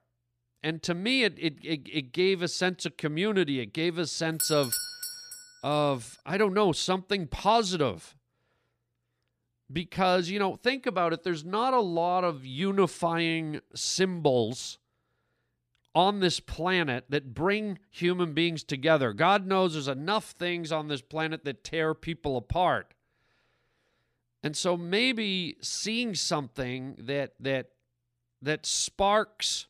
and to me it it it gave a sense of community it gave a sense of of i don't know something positive because you know think about it there's not a lot of unifying symbols on this planet that bring human beings together god knows there's enough things on this planet that tear people apart and so maybe seeing something that that that sparks